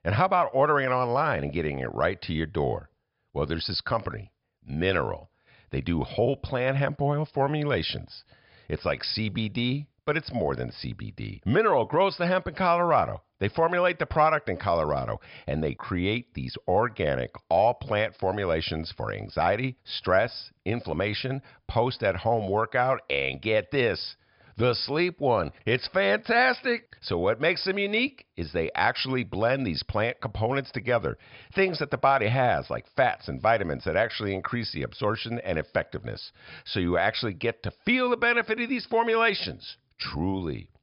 And how about ordering it online and getting it right to your door? Well, there's this company, Mineral. They do whole plant hemp oil formulations, it's like CBD. But it's more than CBD. Mineral grows the hemp in Colorado. They formulate the product in Colorado and they create these organic, all plant formulations for anxiety, stress, inflammation, post at home workout, and get this the sleep one. It's fantastic. So, what makes them unique is they actually blend these plant components together things that the body has, like fats and vitamins, that actually increase the absorption and effectiveness. So, you actually get to feel the benefit of these formulations. Truly.